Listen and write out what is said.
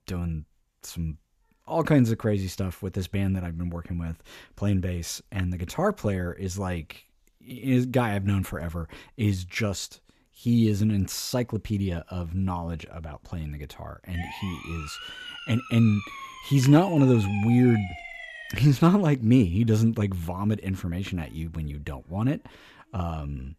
doing some all kinds of crazy stuff with this band that i've been working with playing bass and the guitar player is like a guy i've known forever is just he is an encyclopedia of knowledge about playing the guitar and he is and and he's not one of those weird he's not like me he doesn't like vomit information at you when you don't want it um